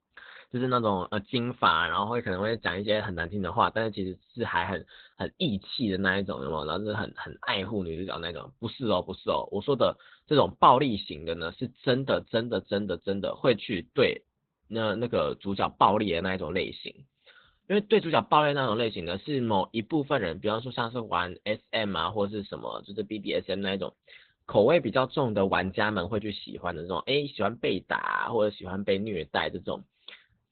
就是那种呃金法、啊、然后会可能会讲一些很难听的话，但是其实是还很很义气的那一种，有没有？然后就是很很爱护女主角那种，不是哦，不是哦，我说的这种暴力型的呢，是真的，真的，真的，真的,真的会去对那那个主角暴力的那一种类型。因为对主角抱怨那种类型呢，是某一部分人，比方说像是玩 SM 啊，或者是什么，就是 BDSM 那一种口味比较重的玩家们会去喜欢的这种，诶喜欢被打或者喜欢被虐待这种